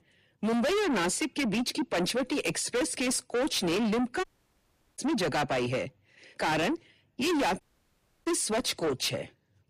मुंबई और नासिक के बीच की पंचवटी एक्सप्रेस के इस कोच ने लिम्का रिकॉर्ड्स में जगह पाई है कारण ये यात्रियों सबसे स्वच्छ कोच है